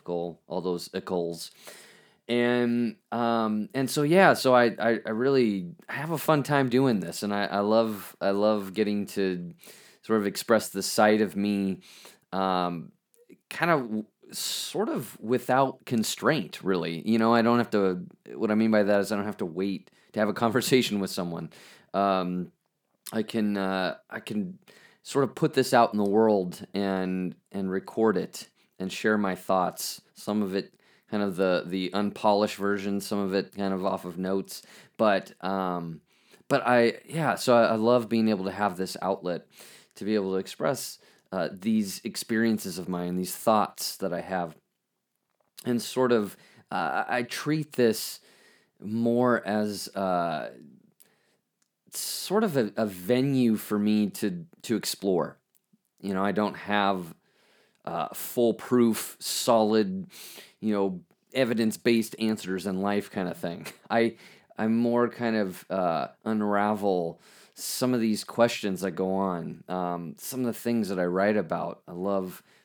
all those eccles. and um, and so yeah so I, I I really have a fun time doing this and I, I love I love getting to sort of express the side of me um, kind of sort of without constraint really you know I don't have to what I mean by that is I don't have to wait to have a conversation with someone. Um, I can uh, I can sort of put this out in the world and and record it and share my thoughts. some of it kind of the, the unpolished version, some of it kind of off of notes but um, but I yeah so I, I love being able to have this outlet to be able to express. Uh, these experiences of mine these thoughts that i have and sort of uh, i treat this more as uh, sort of a, a venue for me to to explore you know i don't have uh proof solid you know evidence-based answers in life kind of thing i i more kind of uh, unravel some of these questions that go on um, some of the things that i write about i love